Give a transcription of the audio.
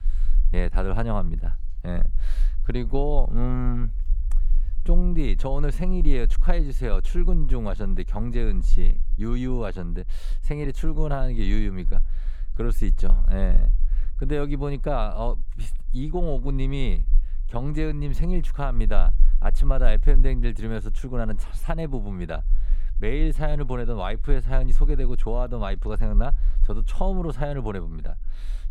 예, 다들 환영합니다. 예. 그리고 음 쫑디, 저 오늘 생일이에요. 축하해 주세요. 출근 중 하셨는데 경재은 씨 유유 하셨는데 생일에 출근하는 게 유유니까 입 그럴 수 있죠. 예. 근데 여기 보니까 어 2059님이 경재은님 생일 축하합니다. 아침마다 FM 뱅를 들으면서 출근하는 사내 부부입니다. 매일 사연을 보내던 와이프의 사연이 소개되고 좋아하던 와이프가 생나. 각 저도 처음으로 사연을 보내봅니다.